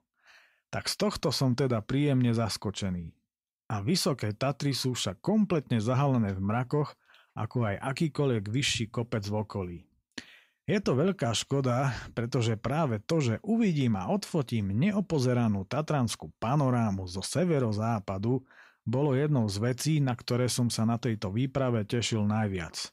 Tak z tohto som teda príjemne zaskočený. A vysoké Tatry sú však kompletne zahalené v mrakoch, ako aj akýkoľvek vyšší kopec v okolí. Je to veľká škoda, pretože práve to, že uvidím a odfotím neopozeranú tatranskú panorámu zo severozápadu, bolo jednou z vecí, na ktoré som sa na tejto výprave tešil najviac.